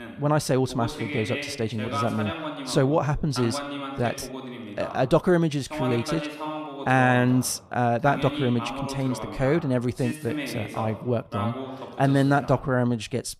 when i say automatically goes up to staging what does that mean so what happens is that a docker image is created and uh, that docker image contains the code and everything that uh, i've worked on and then that docker image gets